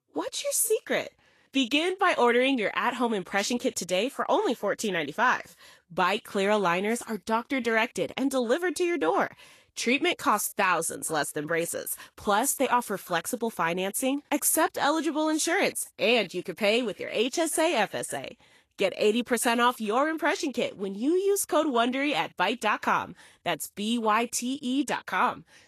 "What's your secret?" Begin by ordering your at-home impression kit today for only 14.95. BiteClear Aligners are doctor directed and delivered to your door. Treatment costs thousands less than braces, plus they offer flexible financing, accept eligible insurance, and you can pay with your HSA/FSA. Get 80% off your impression kit when you use code WONDERY at bite.com. That's BYTE.com. That's B Y T E.com.